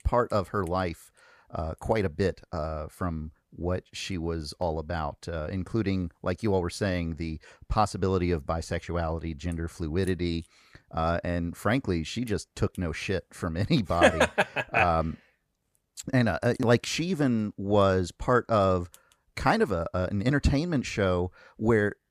part of her life uh, quite a bit uh, from what she was all about, uh, including, like you all were saying, the possibility of bisexuality, gender fluidity. Uh, and frankly, she just took no shit from anybody. um, and uh, like she even was part of kind of a uh, an entertainment show where